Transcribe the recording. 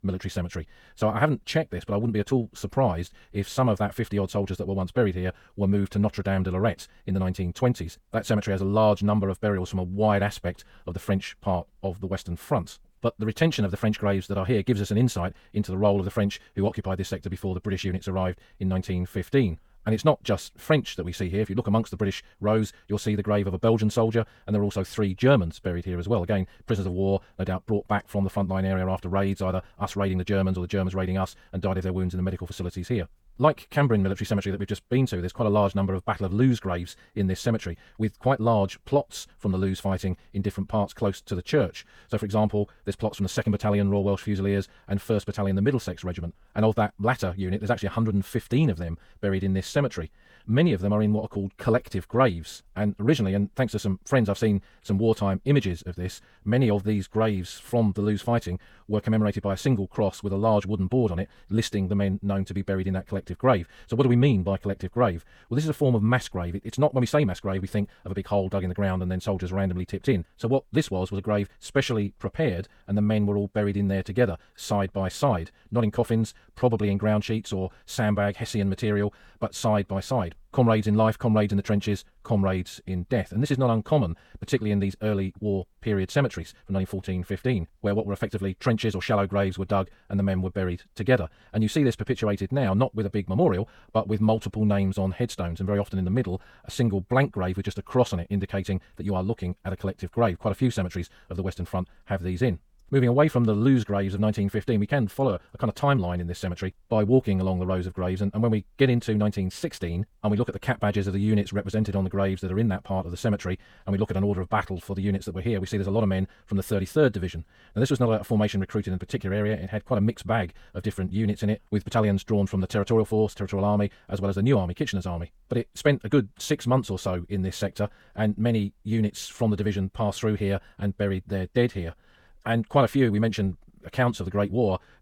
military cemetery so, I haven't checked this, but I wouldn't be at all surprised if some of that 50 odd soldiers that were once buried here were moved to Notre Dame de Lorette in the 1920s. That cemetery has a large number of burials from a wide aspect of the French part of the Western Front. But the retention of the French graves that are here gives us an insight into the role of the French who occupied this sector before the British units arrived in 1915 and it's not just french that we see here. if you look amongst the british rows, you'll see the grave of a belgian soldier. and there are also three germans buried here as well. again, prisoners of war, no doubt brought back from the frontline area after raids, either us raiding the germans or the germans raiding us, and died of their wounds in the medical facilities here. like Cambrin military cemetery that we've just been to, there's quite a large number of battle of Loos graves in this cemetery with quite large plots from the loose fighting in different parts close to the church. So, for example, there's plots from the 2nd Battalion, Royal Welsh Fusiliers, and 1st Battalion, the Middlesex Regiment. And of that latter unit, there's actually 115 of them buried in this cemetery. Many of them are in what are called collective graves. And originally, and thanks to some friends, I've seen some wartime images of this, many of these graves from the loose fighting were commemorated by a single cross with a large wooden board on it listing the men known to be buried in that collective grave. So what do we mean by collective grave? Well this is a form of mass grave. It's not when we say mass grave we think of a big hole dug in the ground and then soldiers randomly tipped in. So what this was was a grave specially prepared and the men were all buried in there together side by side. Not in coffins, Probably in ground sheets or sandbag Hessian material, but side by side. Comrades in life, comrades in the trenches, comrades in death. And this is not uncommon, particularly in these early war period cemeteries from 1914 15, where what were effectively trenches or shallow graves were dug and the men were buried together. And you see this perpetuated now, not with a big memorial. But with multiple names on headstones, and very often in the middle a single blank grave with just a cross on it indicating that you are looking at a collective grave. Quite a few cemeteries of the Western Front have these in. Moving away from the loose graves of 1915, we can follow a kind of timeline in this cemetery by walking along the rows of graves. And, and when we get into 1916 and we look at the cap badges of the units represented on the graves that are in that part of the cemetery and we look at an order of battle for the units that were here, we see there's a lot of men from the 33rd division. now, this was not a formation recruited in a particular area. it had quite a mixed bag of different units in it, with battalions drawn from the territorial force, territorial army, as well as the new army, kitchener's army. but it spent a good six months or so in this sector, and many units from the division passed through here and buried their dead here. and quite a few, we mentioned, accounts of the great war,